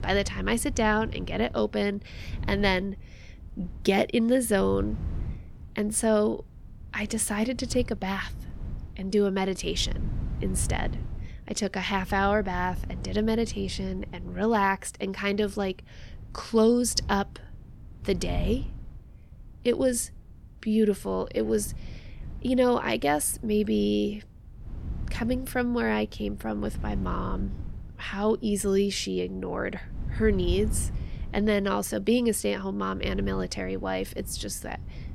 by the time I sit down and get it open and then get in the zone? And so I decided to take a bath and do a meditation instead. I took a half hour bath and did a meditation and relaxed and kind of like closed up the day. It was beautiful. It was, you know, I guess maybe coming from where i came from with my mom how easily she ignored her needs and then also being a stay-at-home mom and a military wife it's just that